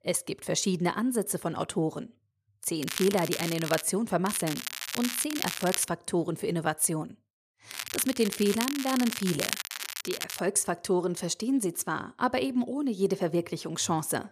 Es gibt verschiedene Ansätze von Autoren. Zehn Fehler, die eine Innovation vermasseln und zehn Erfolgsfaktoren für Innovation. Das mit den Fehlern lernen viele. Die Erfolgsfaktoren verstehen sie zwar, aber eben ohne jede Verwirklichungschance.